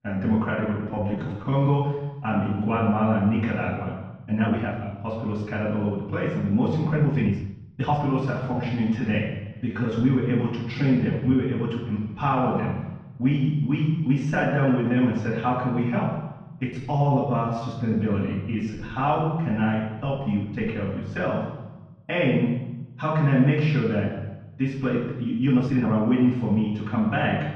uh, Democratic Republic of Congo, um, in Guatemala and Nicaragua. And now we have um, hospitals scattered all over the place. And the most incredible thing is, the hospitals are functioning today because we were able to train them. We were able to empower them. We we we sat down with them and said, "How can we help?" It's all about sustainability. It's how can I help you take care of yourself, and how can I make sure that. This place—you're not sitting around waiting for me to come back,